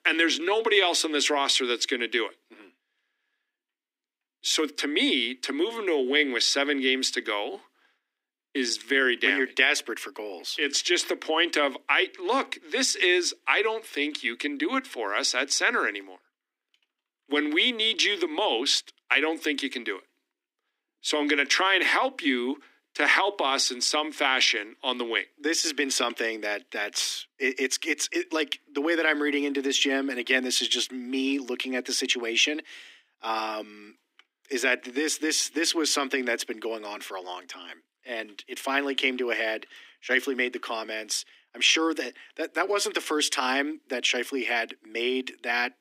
and there's nobody else on this roster that's going to do it. Mm-hmm. So, to me, to move them to a wing with seven games to go is very damn. You're desperate for goals. It's just the point of I look. This is I don't think you can do it for us at center anymore. When we need you the most, I don't think you can do it. So I'm going to try and help you. To help us in some fashion on the wing, this has been something that that's it, it's it's it, like the way that I'm reading into this, gym. And again, this is just me looking at the situation. Um, is that this this this was something that's been going on for a long time, and it finally came to a head. Shifley made the comments. I'm sure that that, that wasn't the first time that Shifley had made that